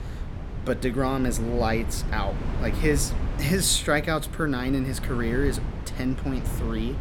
but degrom is lights out like his his strikeouts per nine in his career is